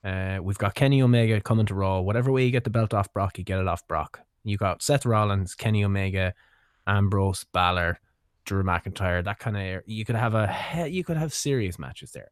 Uh, we've got Kenny Omega coming to Raw. Whatever way you get the belt off Brock, you get it off Brock. You got Seth Rollins, Kenny Omega, Ambrose, Balor, Drew McIntyre. That kind of you could have a you could have serious matches there.